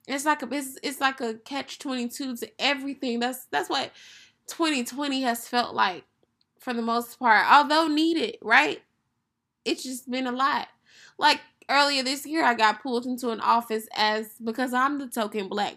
it's like a it's, it's like a catch 22 to everything that's that's what 2020 has felt like for the most part although needed right it's just been a lot like earlier this year i got pulled into an office as because i'm the token black